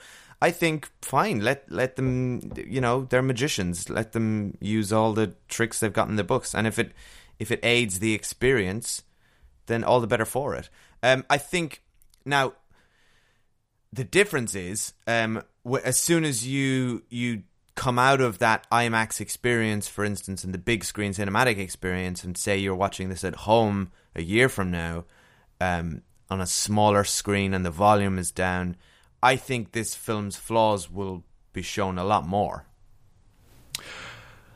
I think fine. Let let them. You know, they're magicians. Let them use all the tricks they've got in their books. And if it if it aids the experience, then all the better for it. Um, I think now the difference is um, as soon as you you. Come out of that IMAX experience, for instance, and in the big screen cinematic experience, and say you're watching this at home a year from now um, on a smaller screen, and the volume is down. I think this film's flaws will be shown a lot more.